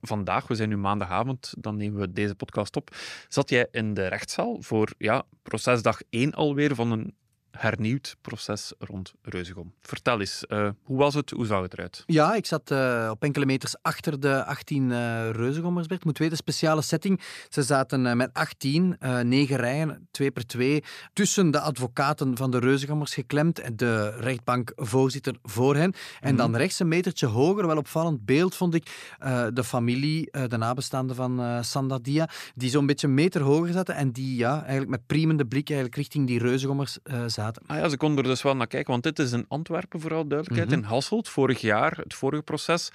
vandaag, we zijn nu maandagavond. Dan nemen we deze podcast op. Zat jij in de rechtszaal voor ja, procesdag 1 alweer van een. Hernieuwd proces rond Reuzegom. Vertel eens, uh, hoe was het, hoe zag het eruit? Ja, ik zat uh, op enkele meters achter de 18 uh, Reuzegommers. moet weten, speciale setting. Ze zaten uh, met 18, negen uh, rijen, twee per twee, tussen de advocaten van de Reuzegommers geklemd. De rechtbankvoorzitter voor hen. En mm-hmm. dan rechts een metertje hoger. Wel opvallend beeld vond ik uh, de familie, uh, de nabestaanden van uh, Sandadia, die zo'n beetje een meter hoger zaten en die ja, eigenlijk met priemende blik eigenlijk richting die Reuzegommers zaten. Uh, Ah ja, Ze konden er dus wel naar kijken, want dit is in Antwerpen vooral duidelijkheid. Mm-hmm. In Hasselt vorig jaar, het vorige proces,